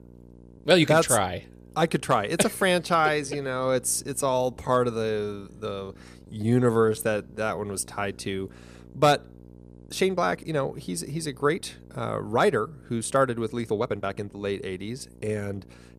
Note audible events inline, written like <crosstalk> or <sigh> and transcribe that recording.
Well, you could try. I could try. It's a franchise. <laughs> you know, it's it's all part of the the universe that that one was tied to, but. Shane Black, you know, he's he's a great uh, writer who started with Lethal Weapon back in the late '80s and